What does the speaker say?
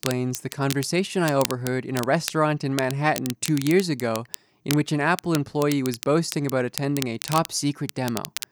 the conversation I overheard in a restaurant in Manhattan two years ago, in which an Apple employee was boasting about attending a top secret demo.